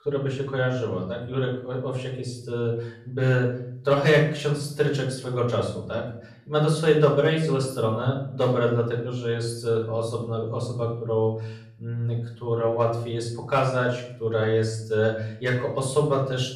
by się kojarzyła, tak? Jurek Owsiak jest jakby... Trochę jak ksiądz stryczek swego czasu, tak? I Ma to swoje dobre i złe strony. Dobre, dlatego że jest osoba, osoba którą, którą łatwiej jest pokazać, która jest jako osoba też